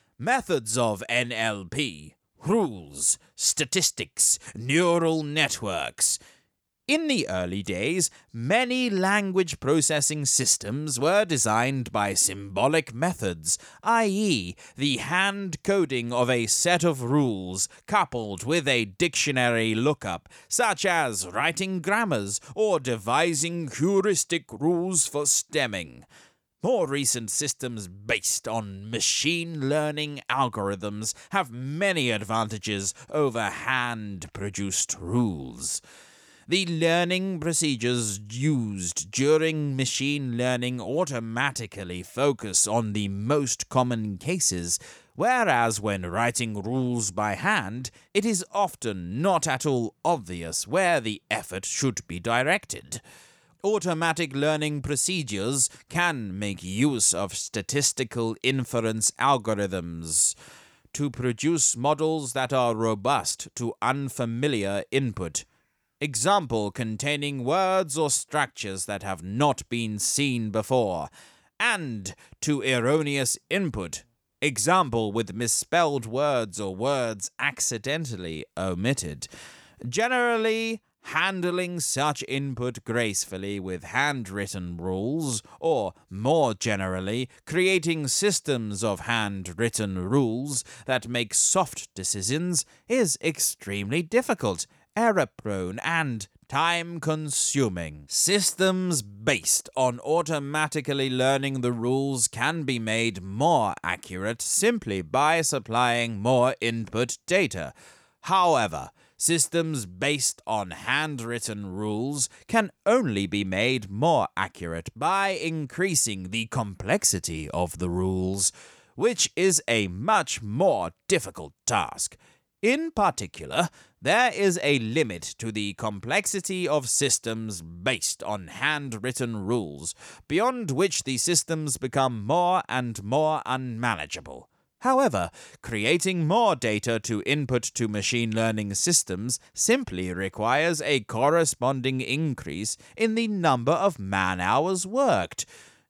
Methods of NLP, rules, statistics, neural networks, in the early days, many language processing systems were designed by symbolic methods, i.e., the hand coding of a set of rules coupled with a dictionary lookup, such as writing grammars or devising heuristic rules for stemming. More recent systems based on machine learning algorithms have many advantages over hand produced rules. The learning procedures used during machine learning automatically focus on the most common cases, whereas when writing rules by hand, it is often not at all obvious where the effort should be directed. Automatic learning procedures can make use of statistical inference algorithms to produce models that are robust to unfamiliar input. Example containing words or structures that have not been seen before, and to erroneous input, example with misspelled words or words accidentally omitted. Generally, handling such input gracefully with handwritten rules, or more generally, creating systems of handwritten rules that make soft decisions, is extremely difficult. Error prone and time consuming. Systems based on automatically learning the rules can be made more accurate simply by supplying more input data. However, systems based on handwritten rules can only be made more accurate by increasing the complexity of the rules, which is a much more difficult task. In particular, there is a limit to the complexity of systems based on handwritten rules, beyond which the systems become more and more unmanageable. However, creating more data to input to machine learning systems simply requires a corresponding increase in the number of man hours worked.